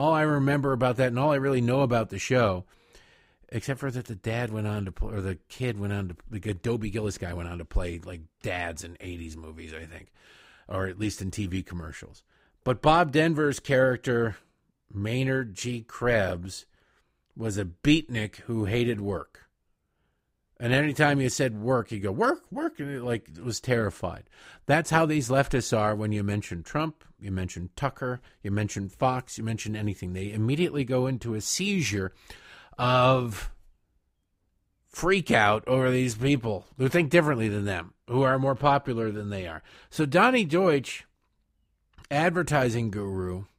I remember about that and all I really know about the show, except for that the dad went on to play, or the kid went on to, the like Dobie Gillis guy went on to play like dads in 80s movies, I think, or at least in TV commercials but bob denver's character, maynard g. krebs, was a beatnik who hated work. and anytime he said work, he go, work! work! and he like, was terrified. that's how these leftists are when you mention trump, you mention tucker, you mention fox, you mention anything. they immediately go into a seizure of freak out over these people who think differently than them, who are more popular than they are. so donnie deutsch advertising guru